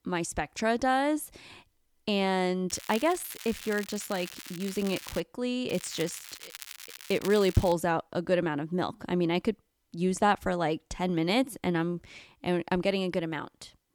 my spectra does and i guess if you're just like using it quickly it's just it really pulls out a good amount of milk i mean i could use that for like 10 minutes and i'm and i'm getting a good amount